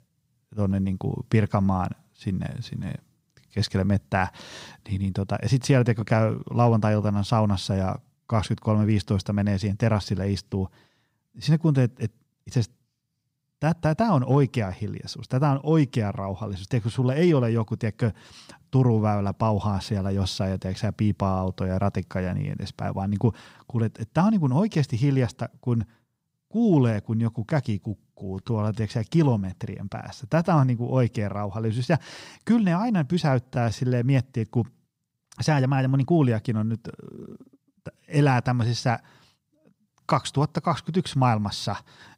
tuonne niin sinne sinne keskelle mettää, niin, niin tota. sitten siellä, te, kun käy lauantai saunassa ja 23.15 menee siihen terassille istuu, niin kun teet, että et itse asiassa tämä on oikea hiljaisuus, tämä on oikea rauhallisuus. Sulla ei ole joku tiedätkö, Turun väylä pauhaa siellä jossain, ja sä piipaa autoja, ratikkaa ja niin edespäin, vaan niin ku, kuulet, että tämä on niin oikeasti hiljasta, kun kuulee, kun joku käki kukkuu tuolla tiedätkö, kilometrien päässä. Tätä on niinku oikein rauhallisuus. Ja kyllä ne aina pysäyttää silleen miettiä, kun sää ja mä ja moni kuulijakin on nyt, äh, elää tämmöisessä 2021 maailmassa,